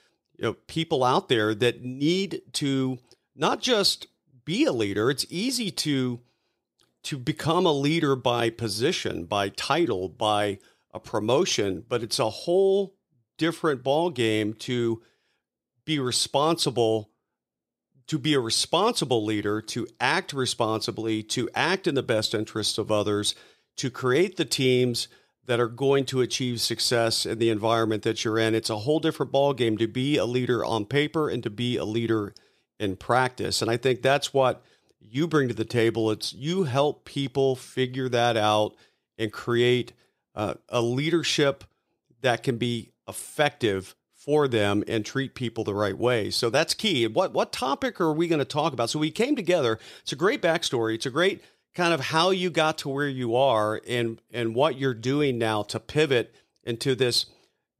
you know, people out there that need to not just be a leader it's easy to to become a leader by position by title by a promotion but it's a whole different ball game to be responsible to be a responsible leader to act responsibly to act in the best interests of others to create the teams that are going to achieve success in the environment that you're in, it's a whole different ballgame to be a leader on paper and to be a leader in practice. And I think that's what you bring to the table. It's you help people figure that out and create uh, a leadership that can be effective for them and treat people the right way. So that's key. What what topic are we going to talk about? So we came together. It's a great backstory. It's a great kind of how you got to where you are and and what you're doing now to pivot into this